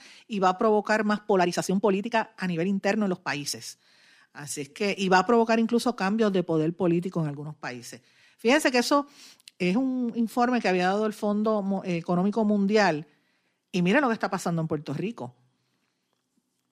y va a provocar más polarización política a nivel interno en los países. Así es que, y va a provocar incluso cambios de poder político en algunos países. Fíjense que eso... Es un informe que había dado el Fondo Económico Mundial y miren lo que está pasando en Puerto Rico.